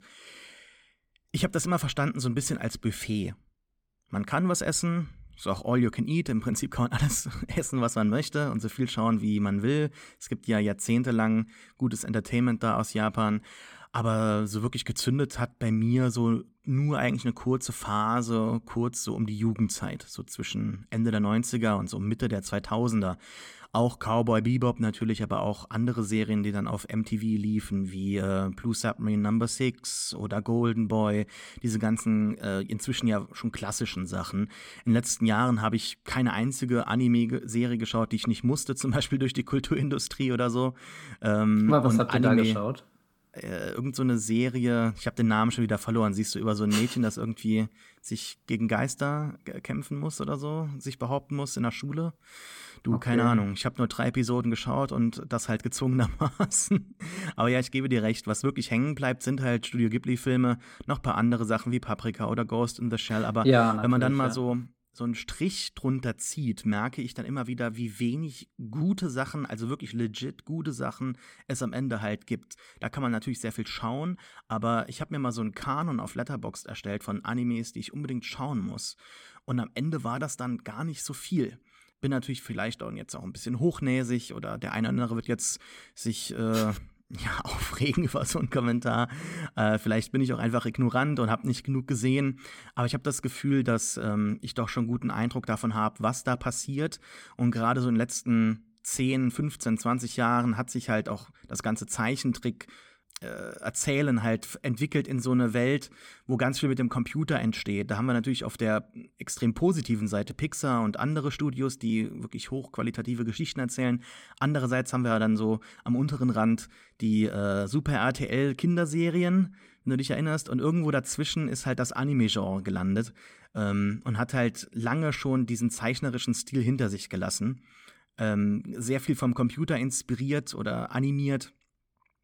ich habe das immer verstanden, so ein bisschen als Buffet. Man kann was essen, so auch all you can eat. Im Prinzip kann man alles essen, was man möchte und so viel schauen, wie man will. Es gibt ja jahrzehntelang gutes Entertainment da aus Japan. Aber so wirklich gezündet hat bei mir so nur eigentlich eine kurze Phase, kurz so um die Jugendzeit, so zwischen Ende der 90er und so Mitte der 2000er. Auch Cowboy Bebop natürlich, aber auch andere Serien, die dann auf MTV liefen, wie äh, Blue Submarine Number 6 oder Golden Boy. Diese ganzen äh, inzwischen ja schon klassischen Sachen. In den letzten Jahren habe ich keine einzige Anime-Serie geschaut, die ich nicht musste, zum Beispiel durch die Kulturindustrie oder so. Ähm, was und habt Anime ihr da geschaut? Irgend so eine Serie, ich habe den Namen schon wieder verloren. Siehst du über so ein Mädchen, das irgendwie sich gegen Geister kämpfen muss oder so, sich behaupten muss in der Schule? Du, okay. keine Ahnung. Ich habe nur drei Episoden geschaut und das halt gezwungenermaßen. Aber ja, ich gebe dir recht. Was wirklich hängen bleibt, sind halt Studio Ghibli-Filme, noch ein paar andere Sachen wie Paprika oder Ghost in the Shell. Aber ja, wenn man dann mal ja. so so einen Strich drunter zieht merke ich dann immer wieder wie wenig gute Sachen also wirklich legit gute Sachen es am Ende halt gibt da kann man natürlich sehr viel schauen aber ich habe mir mal so einen Kanon auf Letterbox erstellt von Animes die ich unbedingt schauen muss und am Ende war das dann gar nicht so viel bin natürlich vielleicht auch jetzt auch ein bisschen hochnäsig oder der eine oder andere wird jetzt sich äh ja, aufregen war so ein Kommentar. Äh, vielleicht bin ich auch einfach ignorant und habe nicht genug gesehen, aber ich habe das Gefühl, dass ähm, ich doch schon guten Eindruck davon habe, was da passiert. Und gerade so in den letzten 10, 15, 20 Jahren hat sich halt auch das ganze Zeichentrick. Äh, erzählen halt entwickelt in so eine Welt, wo ganz viel mit dem Computer entsteht. Da haben wir natürlich auf der extrem positiven Seite Pixar und andere Studios, die wirklich hochqualitative Geschichten erzählen. Andererseits haben wir dann so am unteren Rand die äh, Super-RTL-Kinderserien, wenn du dich erinnerst. Und irgendwo dazwischen ist halt das Anime-Genre gelandet ähm, und hat halt lange schon diesen zeichnerischen Stil hinter sich gelassen. Ähm, sehr viel vom Computer inspiriert oder animiert.